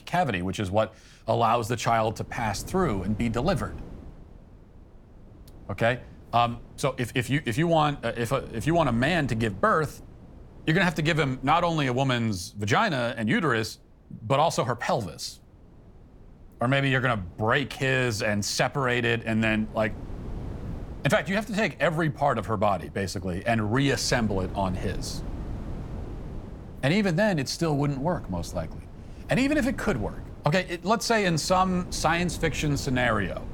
cavity, which is what allows the child to pass through and be delivered. Okay? Um, so if, if, you, if, you want, if, a, if you want a man to give birth, you're gonna have to give him not only a woman's vagina and uterus. But also her pelvis. Or maybe you're going to break his and separate it, and then, like, in fact, you have to take every part of her body basically and reassemble it on his. And even then, it still wouldn't work, most likely. And even if it could work, okay, it, let's say in some science fiction scenario,